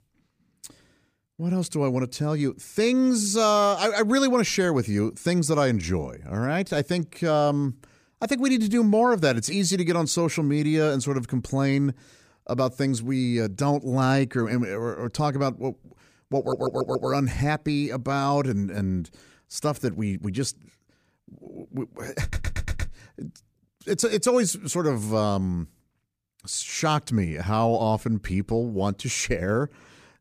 what else do I want to tell you things uh, I, I really want to share with you things that I enjoy all right I think um, I think we need to do more of that it's easy to get on social media and sort of complain about things we uh, don't like or, or or talk about what what we're unhappy about and and stuff that we we just we, it's it's always sort of um, shocked me how often people want to share